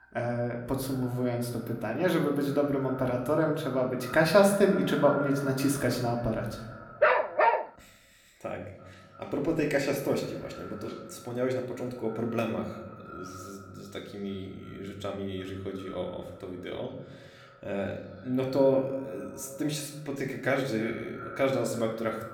podsumowując to pytanie, żeby być dobrym operatorem trzeba być kasiastym i trzeba umieć naciskać na aparacie. Tak. A propos tej kasiastości właśnie, bo to wspomniałeś na początku o problemach z, z takimi rzeczami, jeżeli chodzi o, o to fotowideo, e, no to z tym się spotyka każdy, każda osoba, która ch-